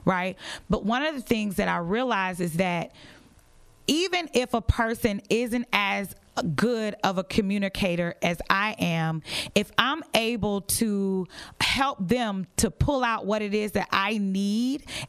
right? But one of the things that I realize is that even if a person isn't as good of a communicator as I am if I'm able to help them to pull out what it is that I need